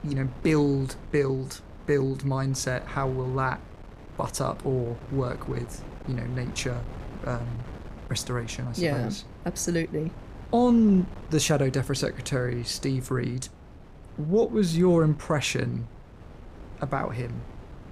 you know, build, build, build mindset. How will that butt up or work with, you know, nature um, restoration? I suppose. Yeah, absolutely. On the shadow DEFRA secretary, Steve Reed, what was your impression about him?